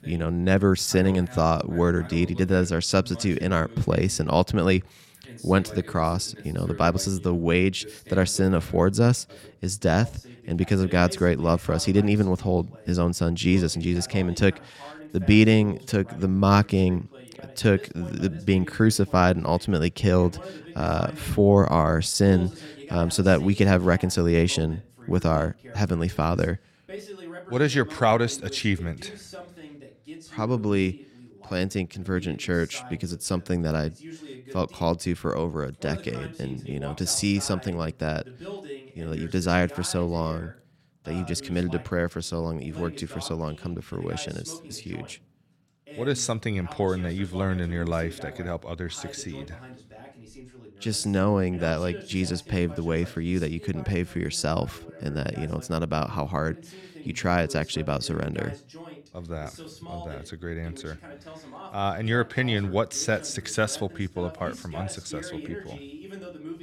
you know never sinning in thought word or deed he did that as our substitute in our place and ultimately went to the cross you know the bible says the wage that our sin affords us is death and because of god's great love for us he didn't even withhold his own son jesus and jesus came and took the beating took the mocking took the being crucified and ultimately killed uh, for our sin um, so that we could have reconciliation with our heavenly father what is your proudest achievement probably planting convergent church because it's something that i felt called to for over a decade and you know to see something like that you know that you've desired for so long that you've just committed to prayer for so long that you've worked to for so long come to fruition is, is huge what is something important that you've learned in your life that could help others succeed just knowing that like jesus paved the way for you that you couldn't pay for yourself and that you know it's not about how hard you try it's actually about surrender love that love that it's a great answer uh, in your opinion what sets successful people apart from unsuccessful people